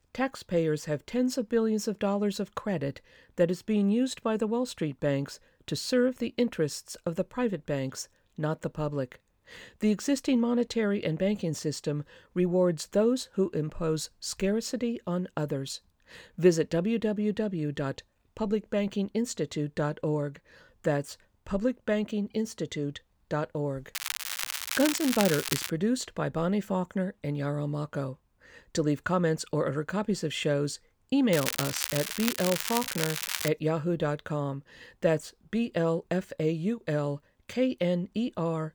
taxpayers have tens of billions of dollars of credit that is being used by the Wall Street banks to serve the interests of the private banks, not the public. The existing monetary and banking system rewards those who impose scarcity on others. Visit www.publicbankinginstitute.org. That's publicbankinginstitute.org. Guns and Butter is produced by Bonnie Faulkner and Yaro Mako. To leave comments or other copies of shows, email us at blfaulkner at yahoo.com. That's b.l.f.a.u.l.k.n.e.r